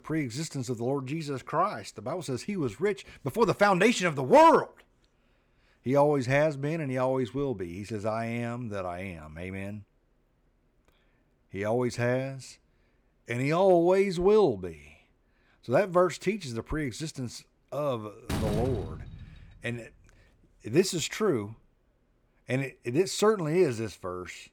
pre-existence of the lord jesus christ the bible says he was rich before the foundation of the world he always has been and he always will be he says i am that i am amen he always has and he always will be so that verse teaches the pre-existence of the lord and this is true and it, it, it certainly is this verse